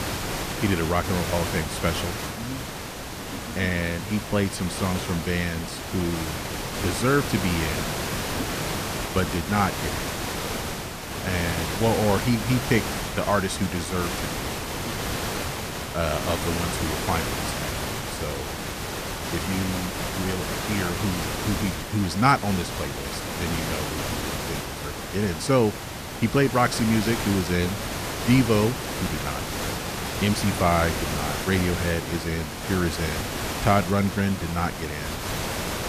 he did a Rock and Roll Hall of Fame special, mm-hmm. and he played some songs from bands who deserved to be in, mm. but did not get in, mm. and well, or he he picked the artists who deserved to be in, yeah, uh, of the ones who were finalists actually, so if you really hear who's who he who is not on this playlist then you know who he didn't think deserved to get in so he played roxy music who was in devo who did not mc5 did not radiohead is in the cure is in todd rundgren did not get in